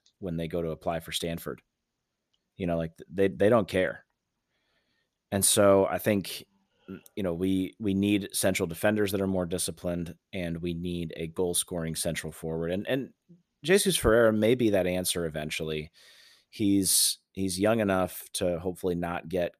when they go to apply for Stanford. You know, like they they don't care. And so I think you know we we need central defenders that are more disciplined, and we need a goal scoring central forward. And and Jesus Ferreira may be that answer eventually. He's He's young enough to hopefully not get